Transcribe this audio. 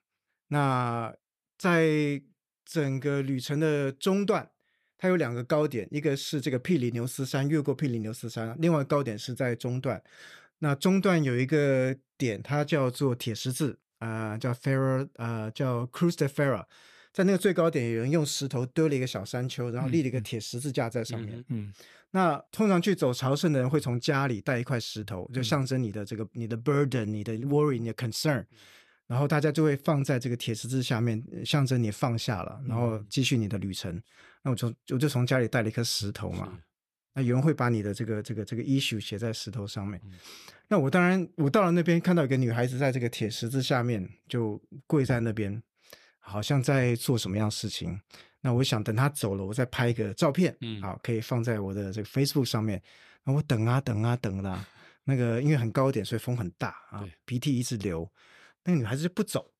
那在整个旅程的中段。它有两个高点，一个是这个佩里牛斯山，越过佩里牛斯山，另外一个高点是在中段。那中段有一个点，它叫做铁十字，啊、呃，叫 Fara，啊、呃，叫 c r u s t d e r Fara，在那个最高点，有人用石头堆了一个小山丘，然后立了一个铁十字架在上面嗯嗯。嗯，那通常去走朝圣的人会从家里带一块石头，就象征你的这个你的 burden、你的 worry、你的 concern。然后大家就会放在这个铁十字下面，象征你放下了，然后继续你的旅程。那我从我就从家里带了一颗石头嘛。那有人会把你的这个这个这个 u e 写在石头上面。那我当然我到了那边，看到一个女孩子在这个铁十字下面就跪在那边，好像在做什么样的事情。那我想等她走了，我再拍一个照片，嗯，好，可以放在我的这个 Facebook 上面。那我等啊等啊等啦、啊、那个因为很高一点，所以风很大啊，鼻涕一直流。那个女孩子就不走